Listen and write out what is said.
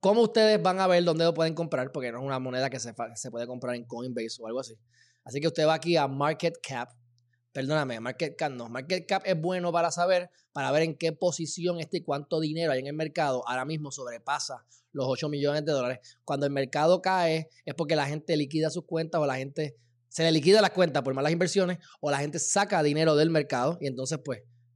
¿cómo ustedes van a ver dónde lo pueden comprar? Porque no es una moneda que se, se puede comprar en Coinbase o algo así. Así que usted va aquí a Market Cap. Perdóname, Market Cap no. Market Cap es bueno para saber, para ver en qué posición este y cuánto dinero hay en el mercado ahora mismo sobrepasa los 8 millones de dólares. Cuando el mercado cae, es porque la gente liquida sus cuentas o la gente. Se le liquida la cuenta las cuentas por malas inversiones, o la gente saca dinero del mercado y entonces, pues,